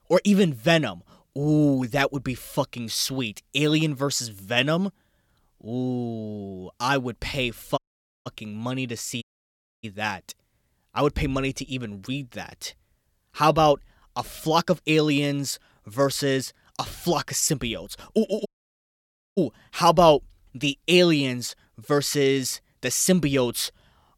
or even Venom. Ooh, that would be fucking sweet. Alien versus Venom? Ooh, I would pay fucking money to see that. I would pay money to even read that. How about a flock of aliens versus a flock of symbiotes? Ooh ooh ooh. How about the aliens versus the symbiotes